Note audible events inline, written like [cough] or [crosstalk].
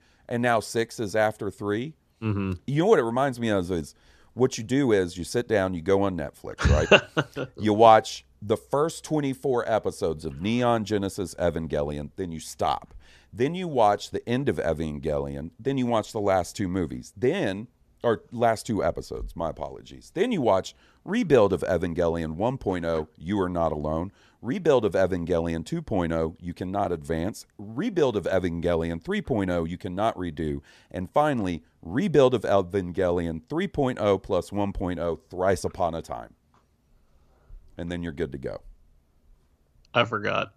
and now 6 is after 3 mm-hmm. you know what it reminds me of is what you do is you sit down you go on netflix right [laughs] you watch the first 24 episodes of Neon Genesis Evangelion, then you stop. Then you watch the end of Evangelion. Then you watch the last two movies. Then, or last two episodes, my apologies. Then you watch Rebuild of Evangelion 1.0, You Are Not Alone. Rebuild of Evangelion 2.0, You Cannot Advance. Rebuild of Evangelion 3.0, You Cannot Redo. And finally, Rebuild of Evangelion 3.0 plus 1.0, Thrice Upon a Time and then you're good to go. I forgot.